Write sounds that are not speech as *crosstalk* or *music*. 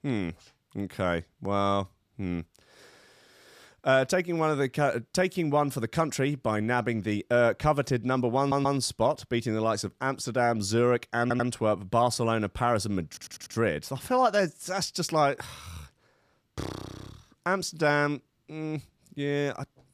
Okay, well, hmm. Uh, taking one of the ca- taking one for the country by nabbing the uh, coveted number one spot, beating the likes of Amsterdam, Zurich, Antwerp, Barcelona, Paris, and Madrid. So I feel like that's, that's just like *sighs* *sighs* Amsterdam. Mm, yeah. I-